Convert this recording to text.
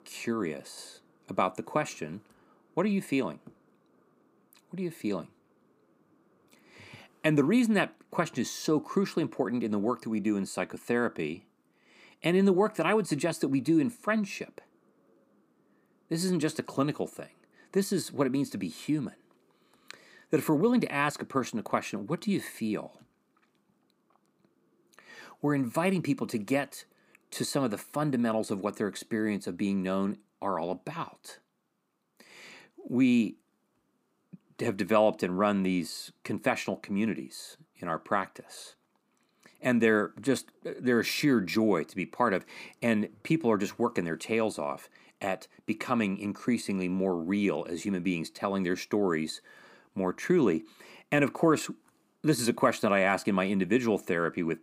curious about the question: what are you feeling? What are you feeling? And the reason that question is so crucially important in the work that we do in psychotherapy and in the work that I would suggest that we do in friendship, this isn't just a clinical thing this is what it means to be human that if we're willing to ask a person a question what do you feel we're inviting people to get to some of the fundamentals of what their experience of being known are all about we have developed and run these confessional communities in our practice and they're just they're a sheer joy to be part of and people are just working their tails off at becoming increasingly more real as human beings telling their stories more truly. And of course, this is a question that I ask in my individual therapy with